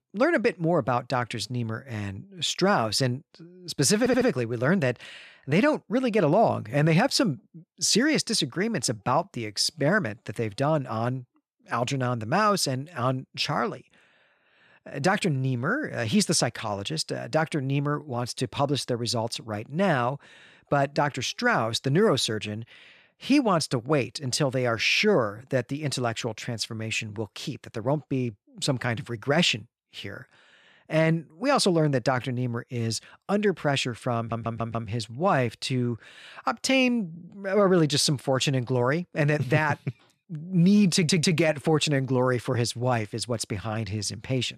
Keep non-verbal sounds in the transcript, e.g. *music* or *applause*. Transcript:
learn a bit more about Drs. Niemer and Strauss. And specifically, we learn that they don't really get along and they have some serious disagreements about the experiment that they've done on Algernon the mouse and on Charlie. Uh, Dr. Niemer, uh, he's the psychologist. Uh, Dr. Niemer wants to publish their results right now. But Dr. Strauss, the neurosurgeon, he wants to wait until they are sure that the intellectual transformation will keep, that there won't be some kind of regression here. And we also learn that Dr. Niemer is under pressure from his wife to obtain or really just some fortune and glory, and that *laughs* that need to get fortune and glory for his wife is what's behind his